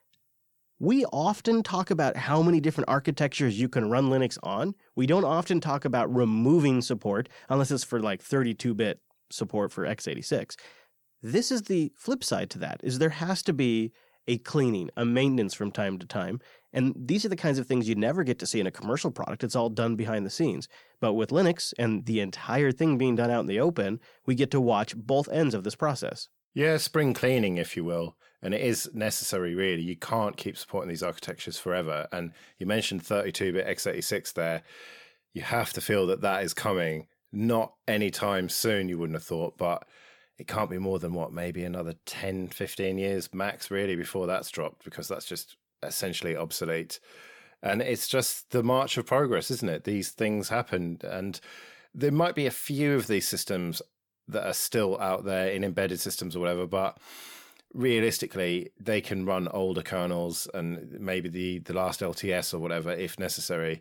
we often talk about how many different architectures you can run Linux on. We don't often talk about removing support, unless it's for like 32-bit support for x86. This is the flip side to that, is there has to be a cleaning, a maintenance from time to time. And these are the kinds of things you never get to see in a commercial product. It's all done behind the scenes. But with Linux and the entire thing being done out in the open, we get to watch both ends of this process. Yeah, spring cleaning, if you will. And it is necessary, really. You can't keep supporting these architectures forever. And you mentioned 32-bit x86 there. You have to feel that that is coming. Not any time soon, you wouldn't have thought. But it can't be more than, what, maybe another 10, 15 years max, really, before that's dropped, because that's just essentially obsolete. And it's just the march of progress, isn't it? These things happen, And there might be a few of these systems that are still out there in embedded systems or whatever but realistically they can run older kernels and maybe the the last LTS or whatever if necessary